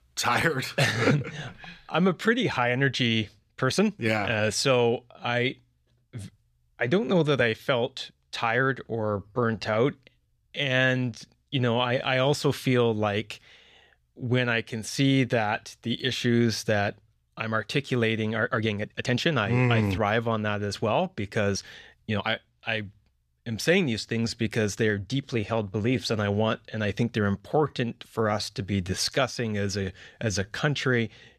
tired I'm a pretty high energy person yeah uh, so I I don't know that I felt tired or burnt out and you know i I also feel like when I can see that the issues that I'm articulating are, are getting attention I, mm. I thrive on that as well because you know I I I'm saying these things because they're deeply held beliefs and I want and I think they're important for us to be discussing as a as a country.